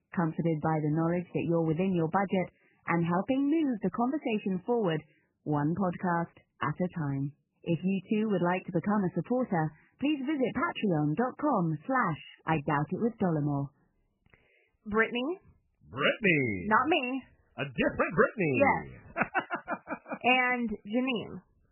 comforted by the knowledge that you're within your budget and helping move the conversation forward, one podcast at a time. If you too would like to become a supporter, please visit Patreon.com/I Doubt It with Dollamore brittany brittany not me a different brittany yes and janine